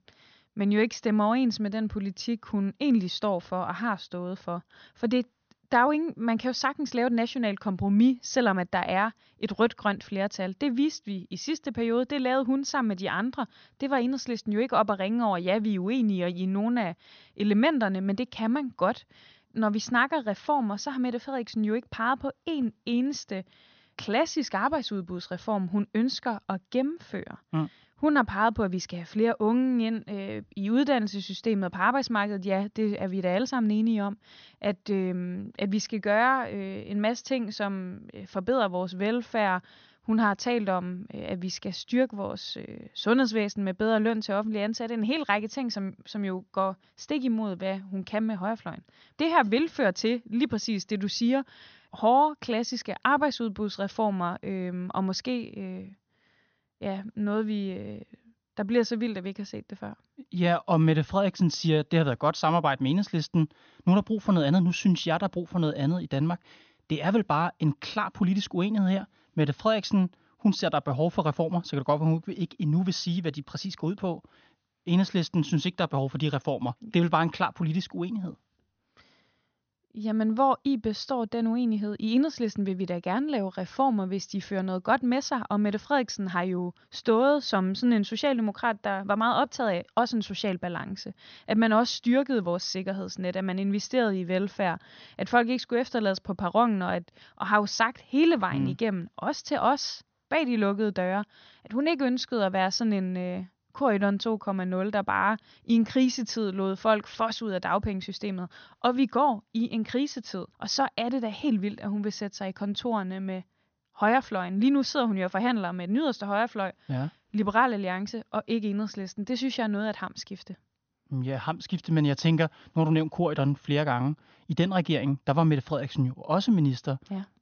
men jo ikke stemmer overens med den politik, hun egentlig står for og har stået for. For det der er jo ingen, man kan jo sagtens lave et nationalt kompromis, selvom at der er et rødt-grønt flertal. Det vidste vi i sidste periode. Det lavede hun sammen med de andre. Det var enhedslisten jo ikke op at ringe over, Ja, vi er uenige og i er nogle af elementerne, men det kan man godt. Når vi snakker reformer, så har Mette Frederiksen jo ikke peget på en eneste. Klassisk arbejdsudbudsreform, hun ønsker at gennemføre. Ja. Hun har peget på, at vi skal have flere unge ind øh, i uddannelsessystemet og på arbejdsmarkedet. Ja, det er vi da alle sammen enige om. At, øh, at vi skal gøre øh, en masse ting, som øh, forbedrer vores velfærd. Hun har talt om, øh, at vi skal styrke vores øh, sundhedsvæsen med bedre løn til offentlige ansatte. En hel række ting, som, som jo går stik imod, hvad hun kan med højrefløjen. Det her vil føre til lige præcis det, du siger hårde, klassiske arbejdsudbudsreformer, øh, og måske øh, ja, noget, vi, øh, der bliver så vildt, at vi ikke har set det før. Ja, og Mette Frederiksen siger, at det har været et godt samarbejde med enhedslisten. Nu er der brug for noget andet. Nu synes jeg, der er brug for noget andet i Danmark. Det er vel bare en klar politisk uenighed her. Mette Frederiksen, hun ser, der er behov for reformer, så kan det godt være, hun ikke endnu vil sige, hvad de præcis går ud på. Enhedslisten synes ikke, at der er behov for de reformer. Det er vel bare en klar politisk uenighed. Jamen, hvor i består den uenighed? I enhedslisten vil vi da gerne lave reformer, hvis de fører noget godt med sig. Og Mette Frederiksen har jo stået som sådan en socialdemokrat, der var meget optaget af også en social balance. At man også styrkede vores sikkerhedsnet, at man investerede i velfærd, at folk ikke skulle efterlades på perongen, og at og har jo sagt hele vejen mm. igennem, også til os bag de lukkede døre, at hun ikke ønskede at være sådan en... Øh, korridoren 2.0, der bare i en krisetid lod folk forsu ud af dagpengesystemet. Og vi går i en krisetid, og så er det da helt vildt, at hun vil sætte sig i kontorene med højrefløjen. Lige nu sidder hun jo forhandler med den yderste højrefløj, ja. Liberal Alliance og Ikke Enhedslisten. Det synes jeg er noget af et hamskifte. Ja, hamskifte, men jeg tænker, nu har du nævnt korridoren flere gange. I den regering, der var Mette Frederiksen jo også minister, ja.